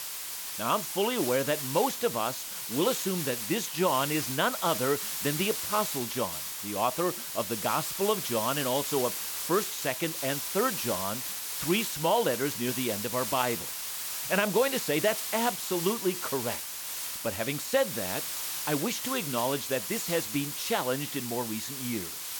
Now, I'm fully aware that most of us will assume that this John is none other than the Apostle John, the author of the Gospel of John and also of 1st, 2nd, and 3rd John, three small letters near the end of our Bible. And I'm going to say that's absolutely correct. But having said that, I wish to acknowledge that this has been challenged in more recent years.